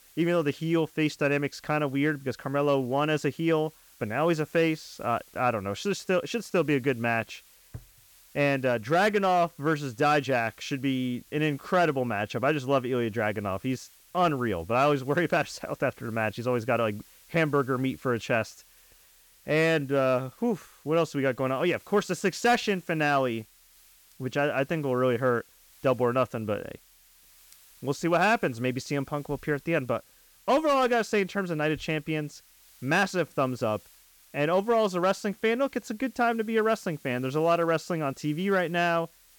Even though the heel face dynamics kind of weird because Carmelo won as a heel but now he's a face. Uh, I don't know. Should still should still be a good match. And uh, Dragonoff versus Dijak should be an incredible matchup. I just love Ilya Dragonoff. He's unreal. But I always worry about South after the match. He's always got to, like hamburger meat for a chest. And uh, whew, what else do we got going on? Oh yeah, of course the succession finale, which I, I think will really hurt. Double or nothing, but hey, we'll see what happens. Maybe CM Punk will appear at the end. But overall, I got to say, in terms of Night of Champions, massive thumbs up. And overall, as a wrestling fan, look, it's a good time to be a wrestling fan. There's a lot of wrestling on TV right now.